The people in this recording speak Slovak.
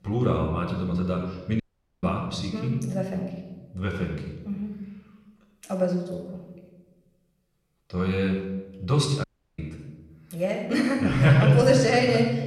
plurál. Máte doma teda minimálne dva psíky? Mm, dve fenky. Dve fenky. mm mm-hmm. Obe zútulku. To mm-hmm. je, dosť aktivít. Je. Yeah. <On pôže>, Pozrite ešte, hej, ne,